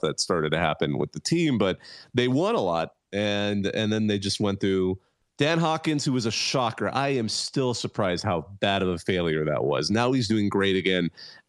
that started to happen with the team, but they won a lot. And, and then they just went through Dan Hawkins, who was a shocker. I am still surprised how bad of a failure that was. Now he's doing great again